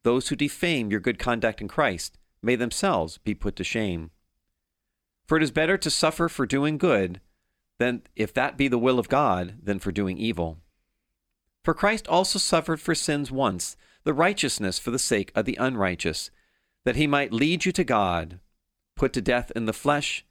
those who defame your good conduct in Christ may themselves be put to shame. For it is better to suffer for doing good than if that be the will of God, than for doing evil. For Christ also suffered for sins once, the righteousness for the sake of the unrighteous, that he might lead you to God, put to death in the flesh,